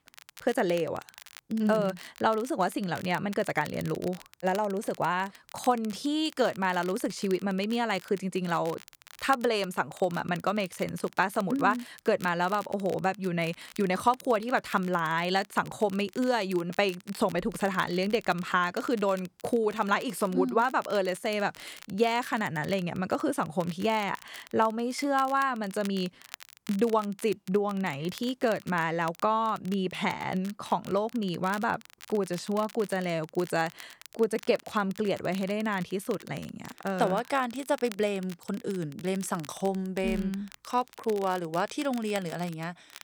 พื่อจะเลวอะเออเรารู้สึกว่าสิ่งเหล่านี้มันเกิดจากการเรียนรู้แล้วเรารู้สึกว่าคนที่เกิดมาเรารู้สึกชีวิตมันไม่มีอะไรคือจริงๆเราถ้าเบลมสังคมอ่ะมันก็เมกเซนสุกป้าสมมติว่าเกิดมาแล้วแบบโอ้โหแบบอยู่ในอยู่ในครอบครัวที่แบบทําร้ายแล้วสังคมไม่เอื้ออยู่ไปส่งไปถูกสถานเลี้ยงเด็กกำพร้าก็คือโดนครูทําร้ายอีกสมมติว่าแบบเออเลเซ่แบบแย่ขนาดนั้นอะไรเงี้ยมันก็คือสังคมที่แย่เราไม่เชื่อว่ามันจะมีดวงจิตดวงไหนที่เกิดมาแล้วก็มีแผนของโลกนี้ว่าแบบกูจะชั่วกูจะเลวกูจะกูจะเก็บความเกลียดไว้ให้ได้นานที่สุดอะไรอย่างเงี้ยแต่ว่าการที่จะไปเบลมคนอื่นเบลมสังคมเบลมครอบครัวหรือว่าที่โรงเรียนหรืออะไรเงี้ย